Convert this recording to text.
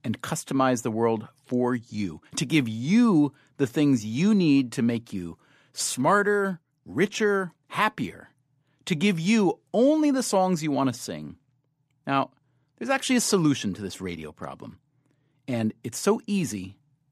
and customize the world for you, to give you the things you need to make you smarter, richer, happier, to give you only the songs you want to sing. Now, there's actually a solution to this radio problem. And it's so easy